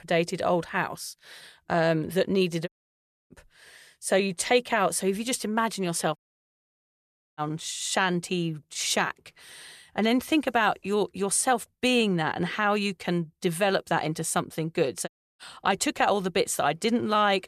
old house um, that needed revamp so you take out so if you just imagine yourself down shanty shack and then think about your yourself being that and how you can develop that into something good so i took out all the bits that i didn't